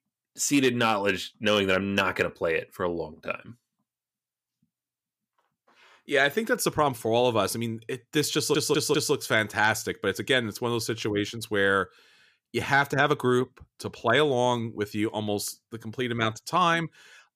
seated knowledge knowing that i'm not going to play it for a long time yeah i think that's the problem for all of us i mean it, this just looks fantastic but it's again it's one of those situations where you have to have a group to play along with you almost the complete amount of time